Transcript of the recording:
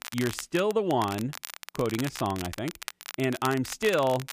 you're still the one quoting a song, I think. And I'm still